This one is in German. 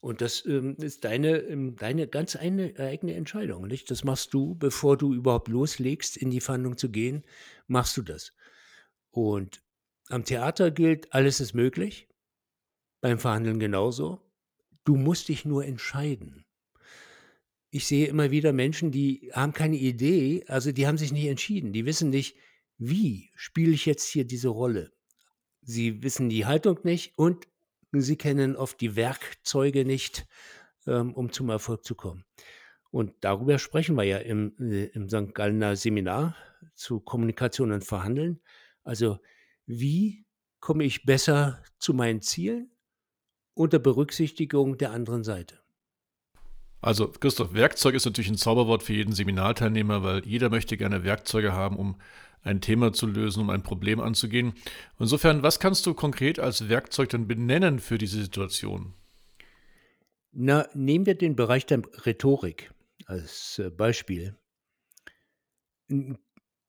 Und das ähm, ist deine, ähm, deine ganz eine, eigene Entscheidung. Nicht? Das machst du, bevor du überhaupt loslegst, in die Verhandlung zu gehen, machst du das. Und am Theater gilt, alles ist möglich. Beim Verhandeln genauso. Du musst dich nur entscheiden. Ich sehe immer wieder Menschen, die haben keine Idee, also die haben sich nicht entschieden. Die wissen nicht, wie spiele ich jetzt hier diese Rolle. Sie wissen die Haltung nicht und sie kennen oft die Werkzeuge nicht, um zum Erfolg zu kommen. Und darüber sprechen wir ja im, im St. Gallner Seminar zu Kommunikation und Verhandeln. Also wie komme ich besser zu meinen Zielen unter Berücksichtigung der anderen Seite? Also Christoph, Werkzeug ist natürlich ein Zauberwort für jeden Seminarteilnehmer, weil jeder möchte gerne Werkzeuge haben, um ein Thema zu lösen, um ein Problem anzugehen. Insofern, was kannst du konkret als Werkzeug dann benennen für diese Situation? Na, nehmen wir den Bereich der Rhetorik als Beispiel. Ein